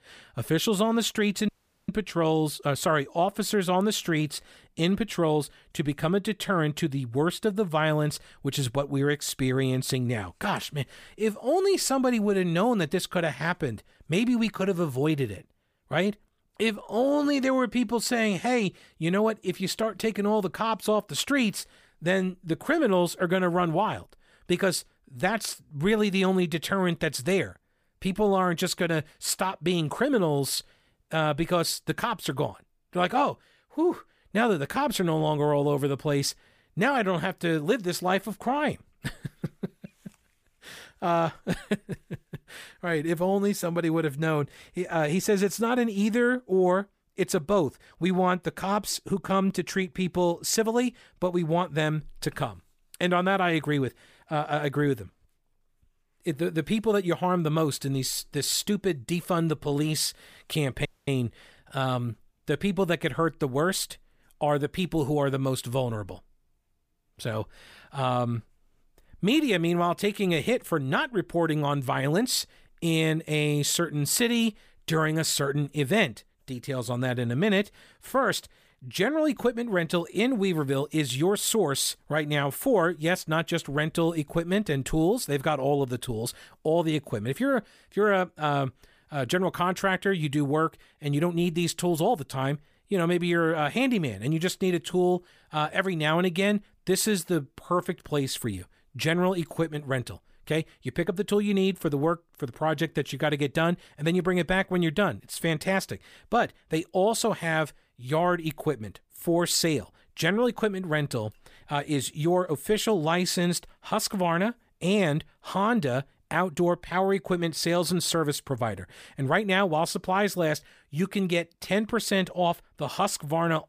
officials on the streets and patrols, uh, sorry, officers on the streets in patrols to become a deterrent to the worst of the violence, which is what we're experiencing now. Gosh, man, if only somebody would have known that this could have happened, maybe we could have avoided it, right? If only there were people saying, hey, you know what? If you start taking all the cops off the streets, then the criminals are going to run wild because that's really the only deterrent that's there. People aren't just going to stop being criminals uh, because the cops are gone. They're like, "Oh, whew, now that the cops are no longer all over the place, now I don't have to live this life of crime." uh, all right? If only somebody would have known. He, uh, he says it's not an either or; it's a both. We want the cops who come to treat people civilly, but we want them to come. And on that, I agree with. Uh, I agree with them. It, the, the people that you harm the most in these, this stupid defund the police campaign, um, the people that could hurt the worst are the people who are the most vulnerable. So, um, media, meanwhile, taking a hit for not reporting on violence in a certain city during a certain event. Details on that in a minute. First, General Equipment Rental in Weaverville is your source right now for yes, not just rental equipment and tools. They've got all of the tools, all the equipment. If you're a if you're a, uh, a general contractor, you do work and you don't need these tools all the time. You know, maybe you're a handyman and you just need a tool uh, every now and again. This is the perfect place for you. General Equipment Rental. Okay, you pick up the tool you need for the work for the project that you got to get done, and then you bring it back when you're done. It's fantastic. But they also have Yard equipment for sale. General Equipment Rental uh, is your official licensed Husqvarna and Honda outdoor power equipment sales and service provider. And right now, while supplies last, you can get 10% off the Husqvarna